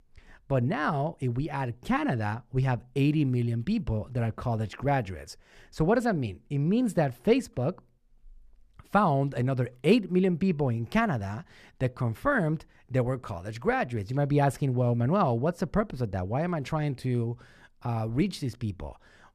but now, if we add Canada, we have 80 million people that are college graduates. So, what does that mean? It means that Facebook found another 8 million people in Canada that confirmed they were college graduates. You might be asking, well, Manuel, what's the purpose of that? Why am I trying to uh, reach these people?